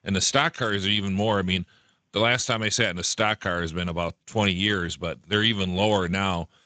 And the stock cars are even more. I mean, the last time I sat in a stock car has been about 20 years, but they're even lower now.